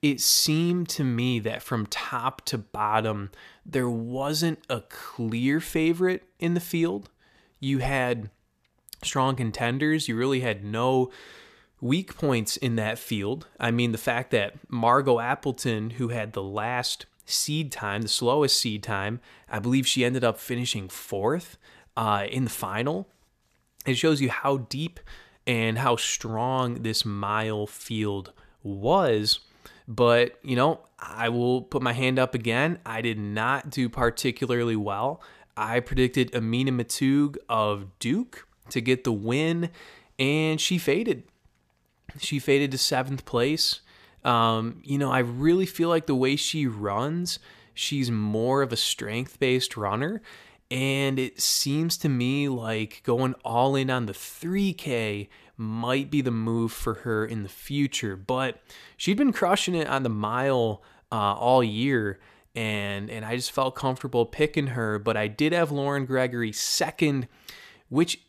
it seemed to me that from top to bottom, there wasn't a clear favorite in the field. You had strong contenders, you really had no weak points in that field. I mean, the fact that Margot Appleton, who had the last seed time, the slowest seed time. I believe she ended up finishing fourth uh, in the final. It shows you how deep and how strong this mile field was. But you know, I will put my hand up again. I did not do particularly well. I predicted Amina Mattoog of Duke to get the win and she faded. She faded to seventh place. Um, you know, I really feel like the way she runs, she's more of a strength based runner. And it seems to me like going all in on the 3K might be the move for her in the future. But she'd been crushing it on the mile uh, all year. And, and I just felt comfortable picking her. But I did have Lauren Gregory second, which